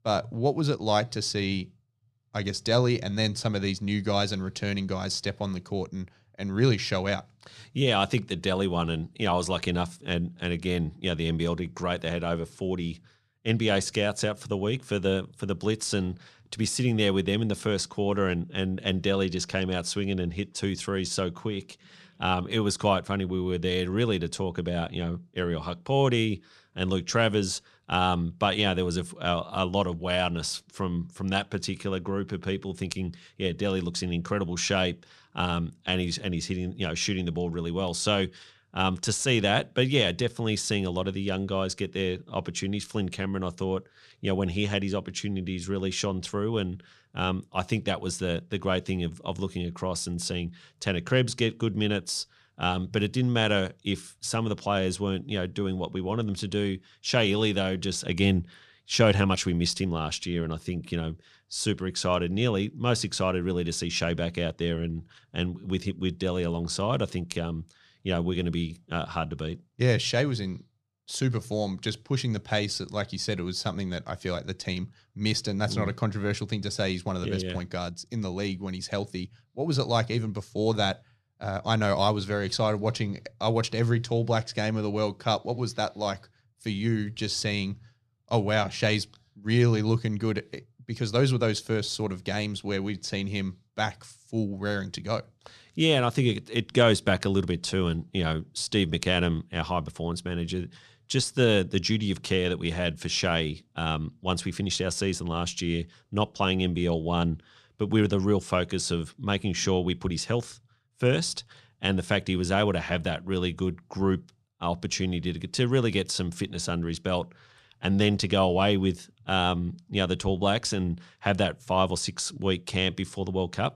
But what was it like to see I guess Delhi and then some of these new guys and returning guys step on the court and and really show out. Yeah, I think the Delhi one, and you know, I was lucky enough. And and again, you know the NBL did great. They had over forty NBA scouts out for the week for the for the blitz, and to be sitting there with them in the first quarter, and and, and Delhi just came out swinging and hit two threes so quick. Um, it was quite funny. We were there really to talk about you know Ariel Huckporty and Luke Travers. Um, but yeah, there was a, a lot of wowness from from that particular group of people thinking yeah, Delhi looks in incredible shape um, and he's and he's hitting you know, shooting the ball really well. So um, to see that, but yeah, definitely seeing a lot of the young guys get their opportunities. Flynn Cameron, I thought, you know, when he had his opportunities, really shone through, and um, I think that was the, the great thing of of looking across and seeing Tanner Krebs get good minutes. Um, but it didn't matter if some of the players weren't, you know, doing what we wanted them to do. Shea Illy, though just again showed how much we missed him last year, and I think you know, super excited, nearly most excited really to see Shea back out there and and with with Delhi alongside. I think um, you know we're going to be uh, hard to beat. Yeah, Shea was in super form, just pushing the pace. That, like you said, it was something that I feel like the team missed, and that's mm. not a controversial thing to say. He's one of the yeah, best yeah. point guards in the league when he's healthy. What was it like even before that? Uh, I know I was very excited watching. I watched every Tall Blacks game of the World Cup. What was that like for you? Just seeing, oh wow, Shay's really looking good. Because those were those first sort of games where we'd seen him back full, raring to go. Yeah, and I think it, it goes back a little bit too. And you know, Steve McAdam, our high performance manager, just the the duty of care that we had for Shay. Um, once we finished our season last year, not playing NBL one, but we were the real focus of making sure we put his health first and the fact he was able to have that really good group opportunity to, get, to really get some fitness under his belt and then to go away with um you know the other tall blacks and have that five or six week camp before the world cup